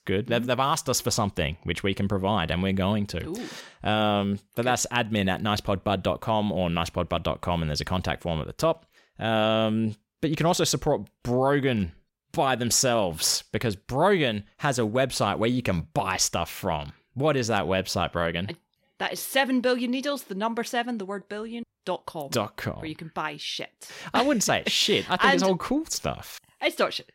good. They've, they've asked us for something which we can provide and we're going to. Um, but that's admin at nicepodbud.com or nicepodbud.com and there's a contact form at the top. Um, but you can also support Brogan by themselves because Brogan has a website where you can buy stuff from. What is that website, Brogan? I- that is seven billion needles. The number seven. The word billion. dot com. dot com. Where you can buy shit. I wouldn't say shit. I think it's all cool stuff. It's not shit.